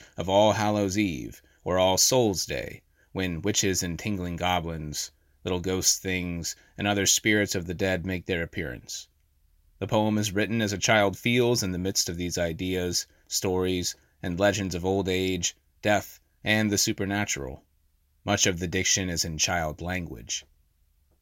of All Hallows Eve or All Souls Day, when witches and tingling goblins. Little ghost things and other spirits of the dead make their appearance. The poem is written as a child feels in the midst of these ideas, stories, and legends of old age, death, and the supernatural. Much of the diction is in child language.